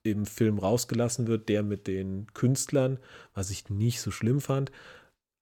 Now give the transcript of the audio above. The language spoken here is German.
im Film rausgelassen wird, der mit den Künstlern, was ich nicht so schlimm fand.